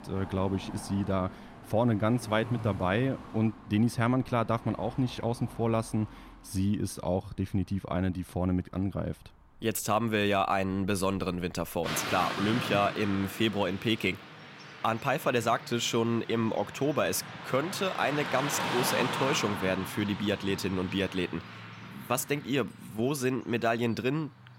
äh, glaube ich, ist sie da vorne ganz weit mit dabei. Und Denise Herrmann, klar, darf man auch nicht außen vor lassen. Sie ist auch definitiv eine, die vorne mit angreift. Jetzt haben wir ja einen besonderen Winter vor uns. Klar, Olympia im Februar in Peking. An Peiffer, der sagte schon im Oktober, es könnte eine ganz große Enttäuschung werden für die Biathletinnen und Biathleten. Was denkt ihr? Wo sind Medaillen drin?